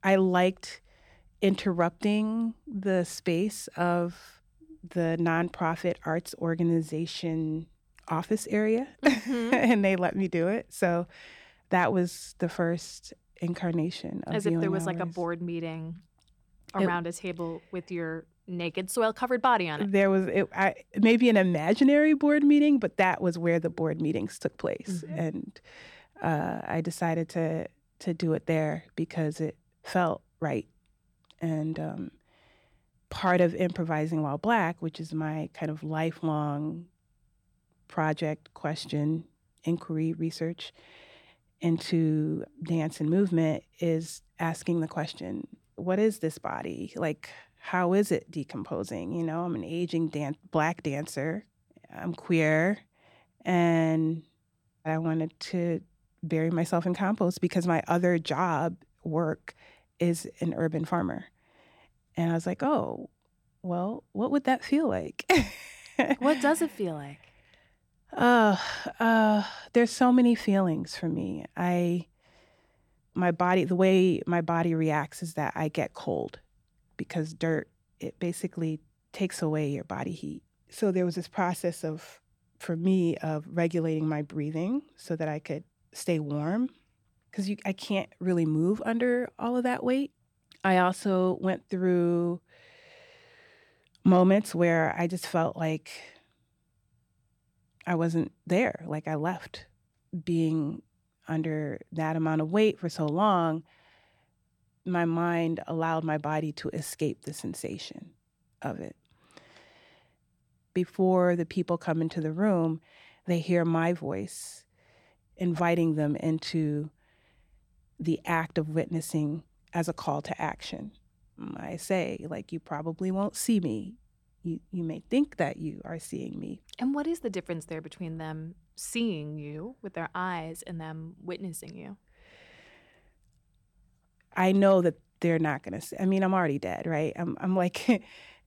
i liked. Interrupting the space of the nonprofit arts organization office area, mm-hmm. and they let me do it. So that was the first incarnation. Of As if UNR's. there was like a board meeting around it, a table with your naked soil-covered body on it. There was it, I, maybe an imaginary board meeting, but that was where the board meetings took place. Mm-hmm. And uh, I decided to to do it there because it felt right. And um, part of improvising while black, which is my kind of lifelong project, question, inquiry, research into dance and movement, is asking the question what is this body? Like, how is it decomposing? You know, I'm an aging dan- black dancer, I'm queer, and I wanted to bury myself in compost because my other job work is an urban farmer. And I was like, "Oh, well, what would that feel like?" what does it feel like? Uh, uh, there's so many feelings for me. I my body, the way my body reacts is that I get cold because dirt it basically takes away your body heat. So there was this process of for me of regulating my breathing so that I could stay warm. Because I can't really move under all of that weight. I also went through moments where I just felt like I wasn't there, like I left being under that amount of weight for so long. My mind allowed my body to escape the sensation of it. Before the people come into the room, they hear my voice inviting them into. The act of witnessing as a call to action. I say, like, you probably won't see me. You, you may think that you are seeing me. And what is the difference there between them seeing you with their eyes and them witnessing you? I know that they're not going to see. I mean, I'm already dead, right? I'm, I'm like,